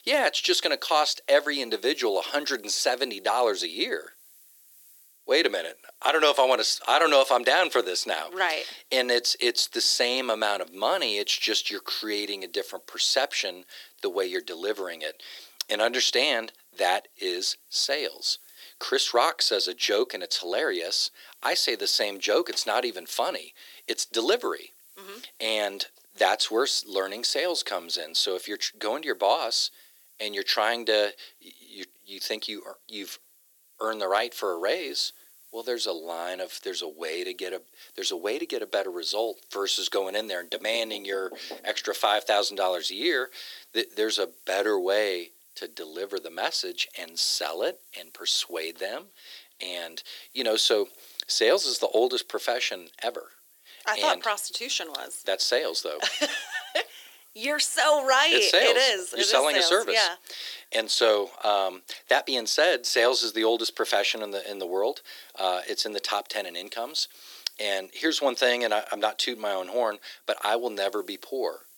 yeah, it's just going to cost every individual $170 a year wait a minute i don't know if i want to i don't know if i'm down for this now right and it's it's the same amount of money it's just you're creating a different perception the way you're delivering it and understand that is sales chris rock says a joke and it's hilarious i say the same joke it's not even funny it's delivery mm-hmm. and that's where learning sales comes in so if you're tr- going to your boss and you're trying to you you think you are, you've earn the right for a raise well there's a line of there's a way to get a there's a way to get a better result versus going in there and demanding your extra $5000 a year Th- there's a better way to deliver the message and sell it and persuade them and you know so sales is the oldest profession ever i and thought prostitution was that's sales though You're so right. It's sales. It is. You're it selling is a service. Yeah. And so um, that being said, sales is the oldest profession in the in the world. Uh, it's in the top ten in incomes. And here's one thing, and I, I'm not tooting my own horn, but I will never be poor,